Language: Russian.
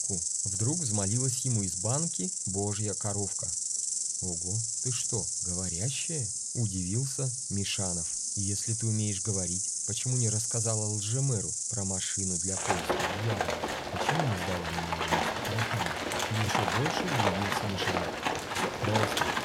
Вдруг взмолилась ему из банки божья коровка. «Ого, ты что, говорящая?» – удивился Мишанов. «Если ты умеешь говорить, почему не рассказала лжемеру про машину для поиска дьяволов? Почему не сдала меня ему с потрохами?» Еще больше удивился Мишанов. «Все просто.